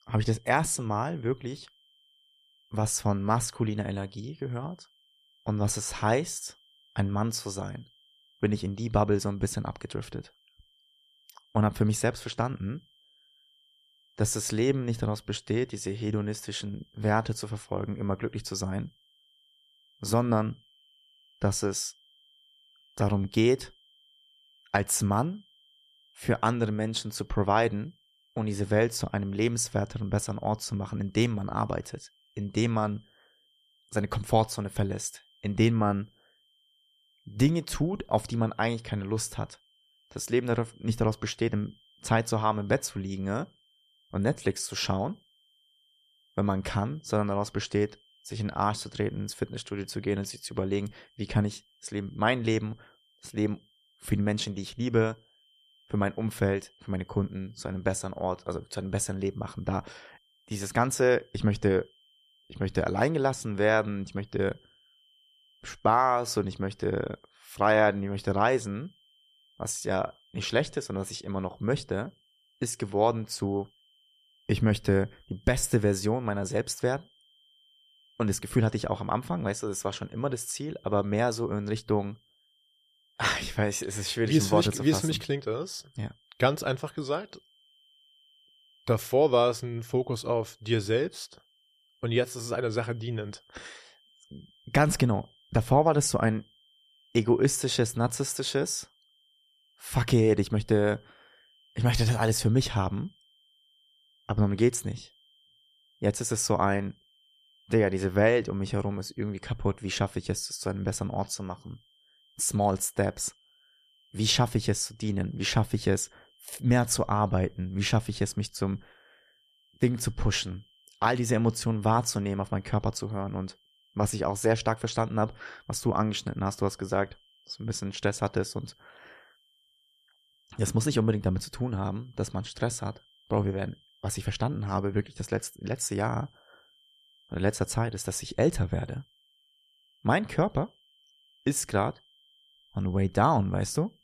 habe ich das erste Mal wirklich, was von maskuliner Energie gehört und was es heißt, ein Mann zu sein, bin ich in die Bubble so ein bisschen abgedriftet. Und habe für mich selbst verstanden, dass das Leben nicht daraus besteht, diese hedonistischen Werte zu verfolgen, immer glücklich zu sein, sondern dass es darum geht, als Mann für andere Menschen zu providen und diese Welt zu einem lebenswerteren, besseren Ort zu machen, in dem man arbeitet indem man seine Komfortzone verlässt, indem man Dinge tut, auf die man eigentlich keine Lust hat. Das Leben nicht daraus besteht, im Zeit zu haben, im Bett zu liegen und Netflix zu schauen, wenn man kann, sondern daraus besteht, sich in den Arsch zu treten, ins Fitnessstudio zu gehen und sich zu überlegen, wie kann ich das Leben, mein Leben, das Leben für die Menschen, die ich liebe, für mein Umfeld, für meine Kunden zu einem besseren Ort, also zu einem besseren Leben machen. Da dieses Ganze, ich möchte ich möchte alleingelassen werden, ich möchte Spaß und ich möchte Freiheit und ich möchte reisen. Was ja nicht schlecht ist, sondern was ich immer noch möchte, ist geworden zu, ich möchte die beste Version meiner selbst werden. Und das Gefühl hatte ich auch am Anfang, weißt du, das war schon immer das Ziel, aber mehr so in Richtung, ich weiß, es ist schwierig wie in Worte es mich, zu wie fassen. Wie es für mich klingt, ist ja. ganz einfach gesagt, davor war es ein Fokus auf dir selbst, und jetzt ist es eine Sache dienend. Ganz genau. Davor war das so ein egoistisches, narzisstisches. Fuck it. Ich möchte, ich möchte das alles für mich haben. Aber dann geht's nicht. Jetzt ist es so ein, der ja diese Welt um mich herum ist irgendwie kaputt. Wie schaffe ich es, das zu einem besseren Ort zu machen? Small steps. Wie schaffe ich es zu dienen? Wie schaffe ich es, mehr zu arbeiten? Wie schaffe ich es, mich zum Ding zu pushen? all diese Emotionen wahrzunehmen, auf meinen Körper zu hören und was ich auch sehr stark verstanden habe, was du angeschnitten hast, du hast gesagt, dass du ein bisschen Stress hattest und das muss nicht unbedingt damit zu tun haben, dass man Stress hat. Bro, wir werden, was ich verstanden habe, wirklich das letzte, letzte Jahr oder letzter Zeit, ist, dass ich älter werde. Mein Körper ist gerade on the way down, weißt du?